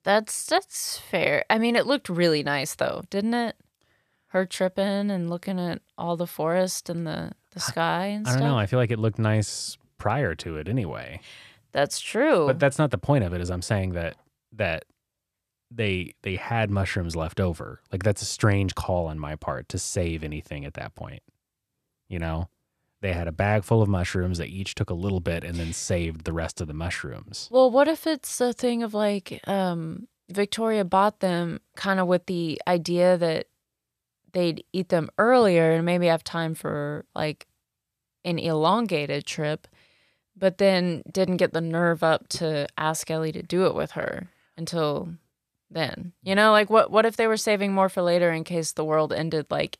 That's that's fair. I mean, it looked really nice, though, didn't it? Her tripping and looking at all the forest and the, the sky and stuff. I, I don't stuff? know. I feel like it looked nice prior to it anyway. That's true. But that's not the point of it, is I'm saying that... that they they had mushrooms left over. Like that's a strange call on my part to save anything at that point. You know, they had a bag full of mushrooms. They each took a little bit and then saved the rest of the mushrooms. Well, what if it's a thing of like um, Victoria bought them kind of with the idea that they'd eat them earlier and maybe have time for like an elongated trip, but then didn't get the nerve up to ask Ellie to do it with her until. Then you know, like what? What if they were saving more for later in case the world ended, like